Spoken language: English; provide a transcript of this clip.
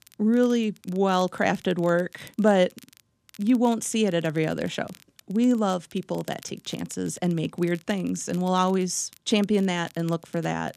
really well crafted work, but you won't see it at every other show. We love people that take chances and make weird things, and we'll always champion that and look for that,